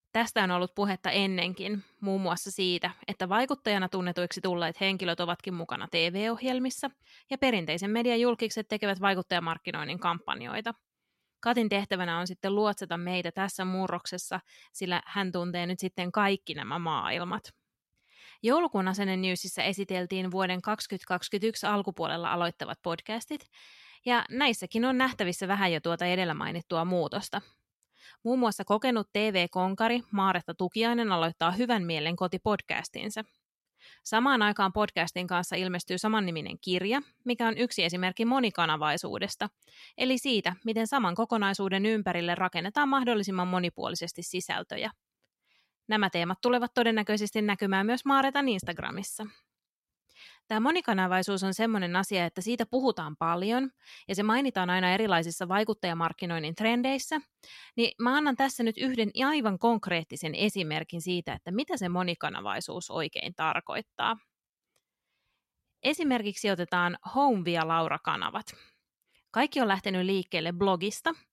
Tästä on ollut puhetta ennenkin, muun muassa siitä, että vaikuttajana tunnetuiksi tulleet henkilöt ovatkin mukana TV-ohjelmissa ja perinteisen median julkikset tekevät vaikuttajamarkkinoinnin kampanjoita. Katin tehtävänä on sitten luotseta meitä tässä murroksessa, sillä hän tuntee nyt sitten kaikki nämä maailmat. Joulukuun asenen esiteltiin vuoden 2021 alkupuolella aloittavat podcastit, ja näissäkin on nähtävissä vähän jo tuota edellä mainittua muutosta. Muun muassa kokenut TV-konkari Maaretta Tukiainen aloittaa hyvän mielen koti podcastinsa. Samaan aikaan podcastin kanssa ilmestyy samanniminen kirja, mikä on yksi esimerkki monikanavaisuudesta, eli siitä, miten saman kokonaisuuden ympärille rakennetaan mahdollisimman monipuolisesti sisältöjä. Nämä teemat tulevat todennäköisesti näkymään myös Maaretan Instagramissa. Tämä monikanavaisuus on sellainen asia, että siitä puhutaan paljon ja se mainitaan aina erilaisissa vaikuttajamarkkinoinnin trendeissä. Niin mä annan tässä nyt yhden aivan konkreettisen esimerkin siitä, että mitä se monikanavaisuus oikein tarkoittaa. Esimerkiksi otetaan Homevia Laura-kanavat. Kaikki on lähtenyt liikkeelle blogista,